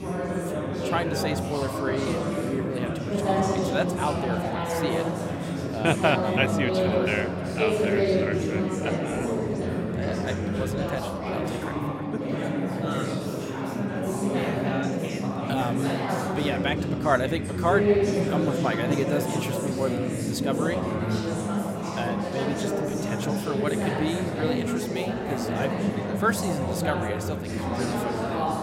for trying to say spoiler free and we didn't really have too much to contribute. So that's out there. If you want to see it, uh, we're not I see what you did there out here. there. Star Trek. I, I wasn't intentional, but I'll take credit for it. um but yeah back to picard i think picard i'm with mike i think it does interest me more than discovery and maybe just the potential for what it could be really interests me because i first season of discovery i still think is really fucking good